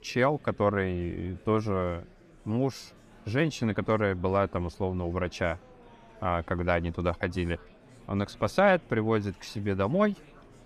чел, который тоже муж женщины, которая была там, условно, у врача, когда они туда ходили, он их спасает, приводит к себе домой.